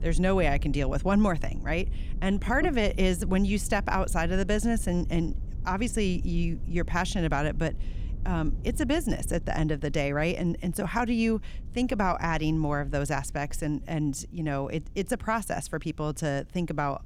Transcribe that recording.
no way I can deal with one more thing, right? And part of it is when you step outside of the business and and obviously you you're passionate about it, but um, it's a business at the end of the day, right? And and so, how do you think about adding more of those aspects? And and you know, it, it's a process for people to think about